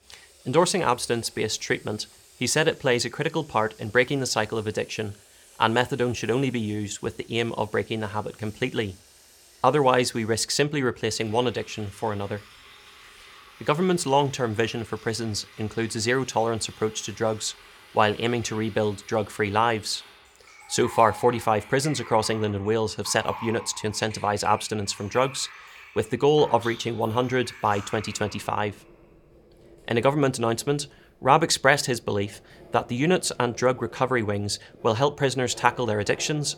Endorsing abstinence-based treatment, he said it plays a critical part in breaking the cycle of addiction and methadone should only be used with the aim of breaking the habit completely. Otherwise, we risk simply replacing one addiction for another. The government's long-term vision for prisons includes a zero-tolerance approach to drugs. While aiming to rebuild drug-free lives, so far 45 prisons across England and Wales have set up units to incentivise abstinence from drugs, with the goal of reaching 100 by 2025. In a government announcement, Rabb expressed his belief that the units and drug recovery wings will help prisoners tackle their addictions,